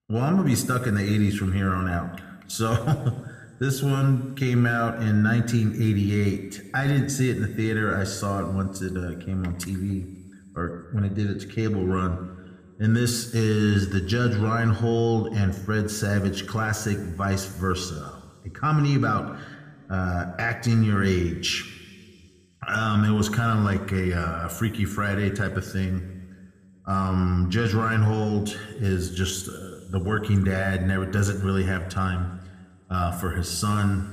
well, I'm gonna be stuck in the 80s from here on out so. This one came out in 1988. I didn't see it in the theater. I saw it once it uh, came on TV or when it did its cable run. And this is the Judge Reinhold and Fred Savage classic vice versa, a comedy about uh, acting your age. Um, it was kind of like a uh, freaky Friday type of thing. Um, Judge Reinhold is just uh, the working dad, never doesn't really have time. Uh, for his son.